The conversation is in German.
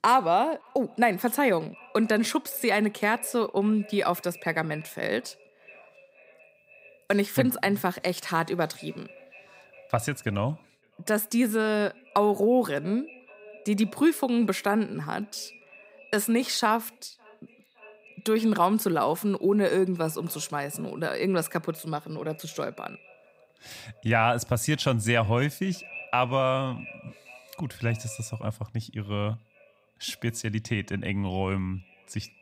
Aber... Oh, nein, verzeihung. Und dann schubst sie eine Kerze um, die auf das Pergament fällt. Und ich finde es hm. einfach echt hart übertrieben. Was jetzt genau? Dass diese Aurorin, die die Prüfungen bestanden hat, es nicht schafft. Durch den Raum zu laufen, ohne irgendwas umzuschmeißen oder irgendwas kaputt zu machen oder zu stolpern. Ja, es passiert schon sehr häufig, aber gut, vielleicht ist das auch einfach nicht ihre Spezialität, in engen Räumen sich